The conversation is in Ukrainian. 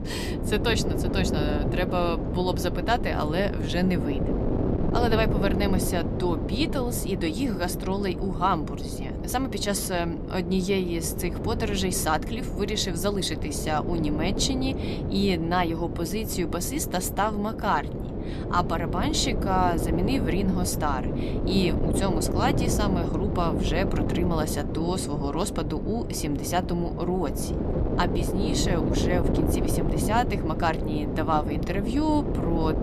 Це точно, це точно треба було б запитати, але вже не вийде. Але давай повернемося до Бітлз і до їх гастролей у Гамбурзі. Саме під час однієї з цих подорожей Саткліф вирішив залишитися у Німеччині і на його позицію басиста став Маккартні а барабанщика замінив Рінго Стар. І у цьому складі саме група вже протрималася до свого розпаду у 70-му році. А пізніше, уже в кінці 80-х Маккартні давав інтерв'ю про